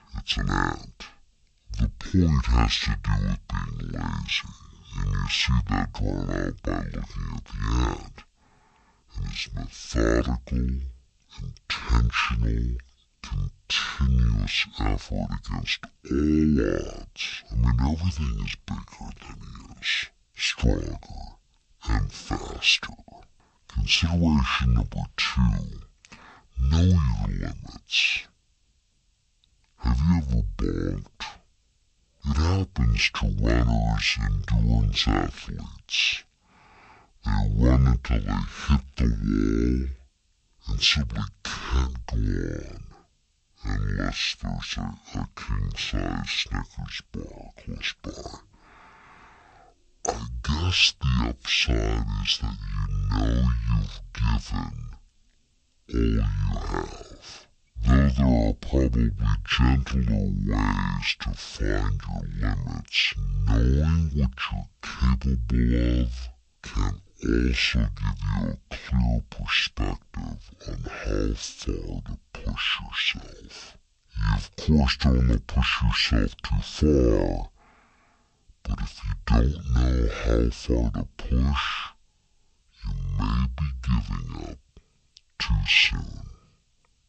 it's an ant. The point has to do with being lazy, and you see that drawn out by looking at the ant and his methodical intentional continuous effort against all odds i mean everything is bigger than he is stronger and faster consideration number two know your limits have you ever bonked it happens to runners endurance athletes they run until they hit the wall and simply can't go on unless there's a, a king-sized snickers bar close by i guess the upside is that you know you've given all you have. Though there are probably gentler ways to find your limits, knowing what you're capable of can also give you a clear perspective on how far to push yourself. You, of course, don't want to push yourself too far, but if you don't know how far to push, you may be giving up too soon.